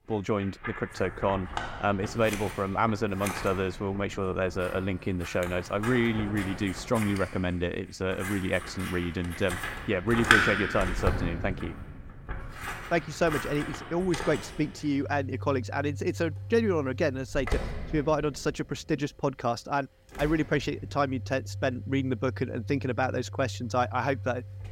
Joined the Crypto Con. Um, it's available from Amazon, amongst others. We'll make sure that there's a, a link in the show notes. I really, really do strongly recommend it. It's a, a really excellent read. And um, yeah, really appreciate your time this afternoon. Thank you thank you so much and it's always great to speak to you and your colleagues and it's it's a genuine honour again as I say, to, to be invited onto such a prestigious podcast and i really appreciate the time you t- spent reading the book and, and thinking about those questions I, I hope that it's